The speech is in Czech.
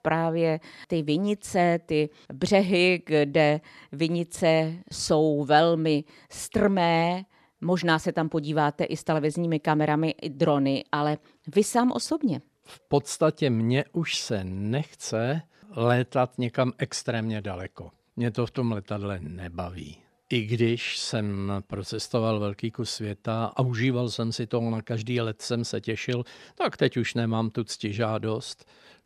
právě ty vinice, ty břehy, kde vinice jsou velmi strmé. Možná se tam podíváte i s televizními kamerami, i drony, ale vy sám osobně. V podstatě mě už se nechce Létat někam extrémně daleko. Mě to v tom letadle nebaví. I když jsem procestoval velký kus světa a užíval jsem si toho, na každý let jsem se těšil, tak teď už nemám tu ctižádost.